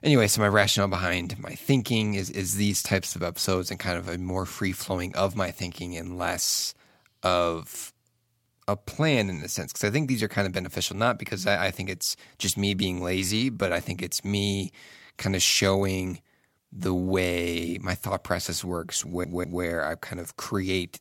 anyway so my rationale behind my thinking is is these types of episodes and kind of a more free flowing of my thinking and less of a plan in a sense because i think these are kind of beneficial not because I, I think it's just me being lazy but i think it's me kind of showing the way my thought process works, where I kind of create